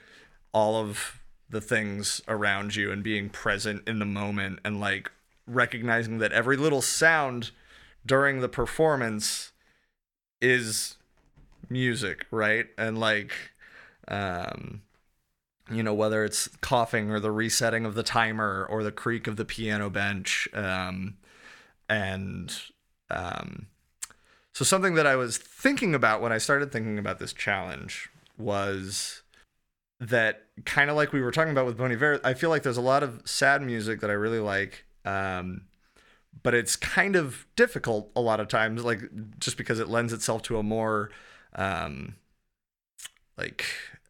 all of the things around you and being present in the moment and like recognizing that every little sound during the performance is music right and like um, you know whether it's coughing or the resetting of the timer or the creak of the piano bench um, and, um so something that I was thinking about when I started thinking about this challenge was that kind of like we were talking about with Bon Iver. I feel like there's a lot of sad music that I really like, um, but it's kind of difficult a lot of times, like just because it lends itself to a more um, like